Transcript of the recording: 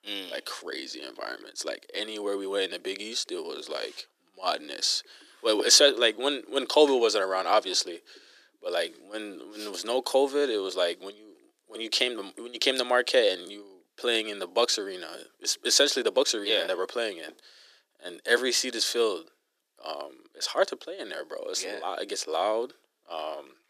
mm. like crazy environments. Like anywhere we went in the Big East, it was like. Modernness, Well it started, like when when COVID wasn't around, obviously, but like when when there was no COVID, it was like when you when you came to when you came to Marquette and you were playing in the Bucks Arena, it's essentially the Bucks Arena yeah. that we're playing in, and every seat is filled. Um, it's hard to play in there, bro. It's yeah. a lot, It gets loud. Um,